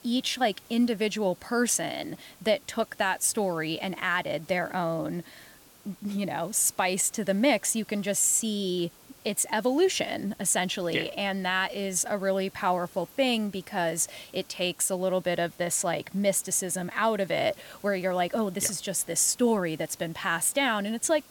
each like individual person that took that story and added their own you know spice to the mix you can just see it's evolution essentially, yeah. and that is a really powerful thing because it takes a little bit of this like mysticism out of it, where you're like, Oh, this yeah. is just this story that's been passed down, and it's like,